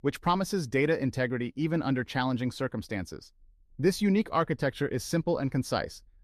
which promises data integrity even under challenging circumstances. This unique architecture is simple and concise,